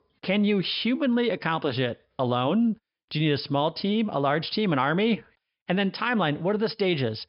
can you humanly accomplish it alone do you need a small team a large team an army and then timeline what are the stages